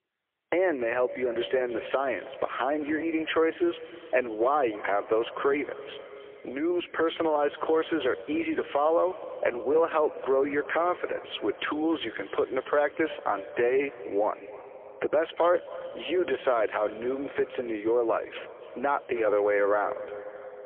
And they help you understand the science behind your eating choices and why you have those cravings. Noom's personalized courses are easy to follow and will help grow your confidence with tools you can put into practice on day one. The best part? You decide how Noom fits into your life, not the other way around.